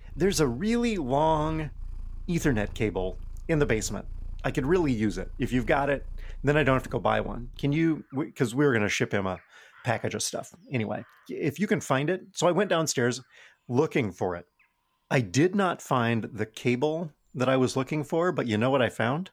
there's a really long Ethernet cable in the basement. I could really use it. If you've got it, and then I don't have to go buy one. Can you, because we were going to ship him a package of stuff. Anyway, if you can find it. So I went downstairs looking for it. I did not find the cable that I was looking for, but you know what I found?